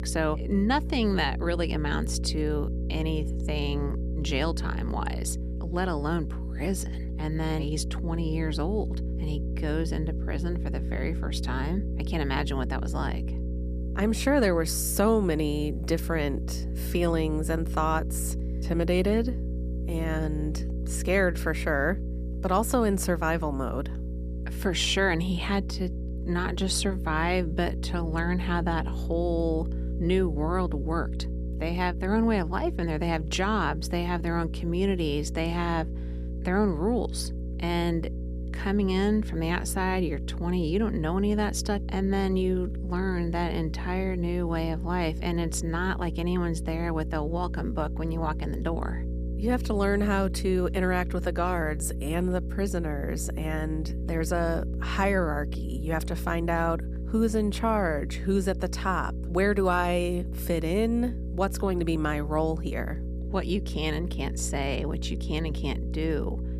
so nothing that really amounts to anything jail time wise let alone prison and then he's 20 years old and he goes into prison for the very first time i can't imagine what that was like I'm sure there were so many different feelings and thoughts, intimidated and scared for sure, but also in survival mode. For sure, and he had to not just survive, but to learn how that whole new world worked. They have their own way of life in there. They have jobs, they have their own communities, they have their own rules. And Coming in from the outside, you're 20, you don't know any of that stuff. And then you learn that entire new way of life. And it's not like anyone's there with a welcome book when you walk in the door. You have to learn how to interact with the guards and the prisoners. And there's a hierarchy. You have to find out who's in charge, who's at the top, where do I fit in, what's going to be my role here, what you can and can't say, what you can and can't do.